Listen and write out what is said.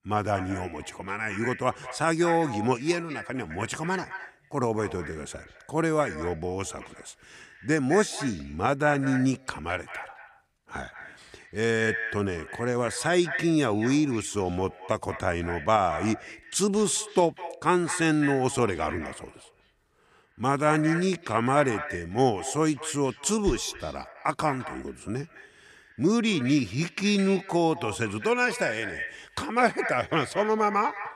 マダニを持ち込まないいうことは作業着も家の中には持ち込まないこれ覚えておいてくださいこれは予防策ですでもしマダニに噛まれたら、はい、えー、っとねこれは細菌やウイルスを持った個体の場合潰すと感染の恐れがあるんだそうですマダニに噛まれてもそいつを潰したらあかんということですね無理に引き抜こうとせずどないしたらええねん噛まれたらそのまま